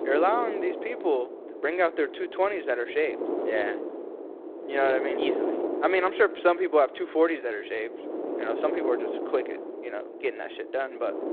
you're allowing these people to bring out their 220s that are shaved yeah you know what i mean easily i mean i'm sure some people have 240s that are shaved you know some people are just quick at you know getting that shit done but